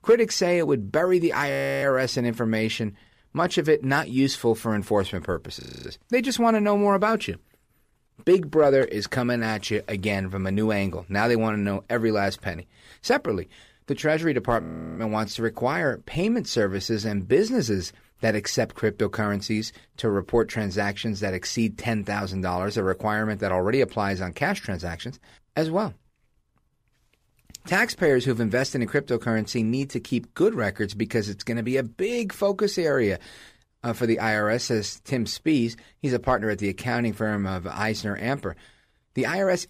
Critics say it would bury the IRS in information much of it not useful for enforcement purposes. They just want to know more about you. Big Brother is coming at you again from a new angle. Now they want to know every last penny. Separately, the Treasury Department wants to require payment services and businesses that accept cryptocurrencies to report transactions that exceed $10,000, a requirement that already applies on cash transactions as well. Taxpayers who have invested in cryptocurrency need to keep good records because it's going to be a big focus area. Uh, for the IRS, as Tim Spees, he's a partner at the accounting firm of Eisner Amper. The IRS